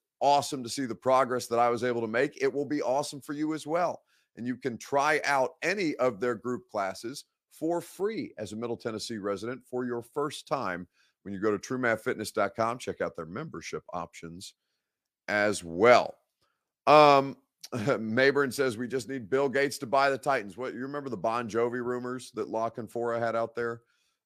awesome to see the progress that I was able to make. It will be awesome for you as well. And you can try out any of their group classes for free as a Middle Tennessee resident for your first time when you go to TrueMathFitness.com. Check out their membership options. As well, um Mayburn says we just need Bill Gates to buy the Titans. What you remember the Bon Jovi rumors that Lock and Fora had out there?